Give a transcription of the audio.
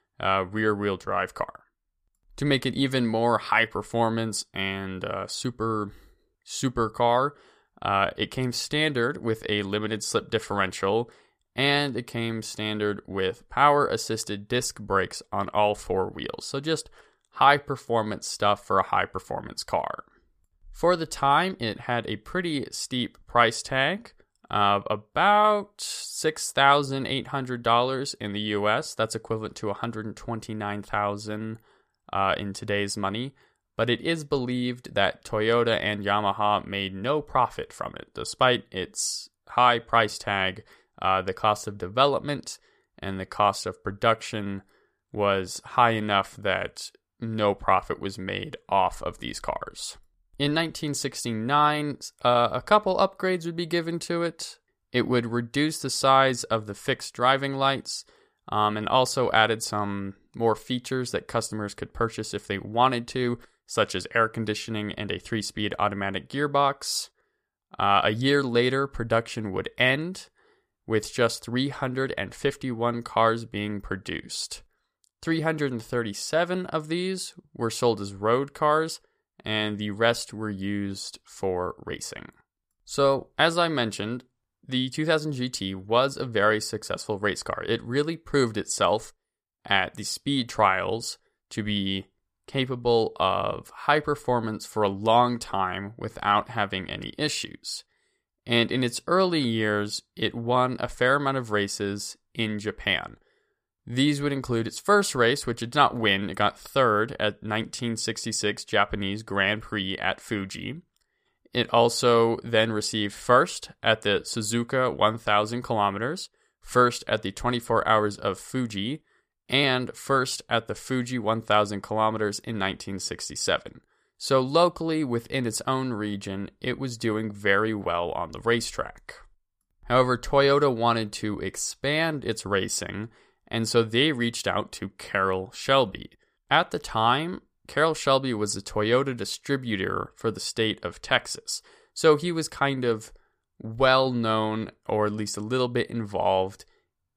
uh, rear wheel drive car. To make it even more high performance and uh, super, super car. Uh, it came standard with a limited slip differential and it came standard with power assisted disc brakes on all four wheels. So, just high performance stuff for a high performance car. For the time, it had a pretty steep price tag of about $6,800 in the US. That's equivalent to $129,000 uh, in today's money. But it is believed that Toyota and Yamaha made no profit from it. Despite its high price tag, uh, the cost of development and the cost of production was high enough that no profit was made off of these cars. In 1969, uh, a couple upgrades would be given to it. It would reduce the size of the fixed driving lights um, and also added some more features that customers could purchase if they wanted to. Such as air conditioning and a three speed automatic gearbox. Uh, a year later, production would end with just 351 cars being produced. 337 of these were sold as road cars, and the rest were used for racing. So, as I mentioned, the 2000 GT was a very successful race car. It really proved itself at the speed trials to be capable of high performance for a long time without having any issues and in its early years it won a fair amount of races in japan these would include its first race which it did not win it got third at 1966 japanese grand prix at fuji it also then received first at the suzuka 1000 kilometers first at the 24 hours of fuji and first at the Fuji 1000 kilometers in 1967. So, locally within its own region, it was doing very well on the racetrack. However, Toyota wanted to expand its racing, and so they reached out to Carol Shelby. At the time, Carol Shelby was a Toyota distributor for the state of Texas. So, he was kind of well known, or at least a little bit involved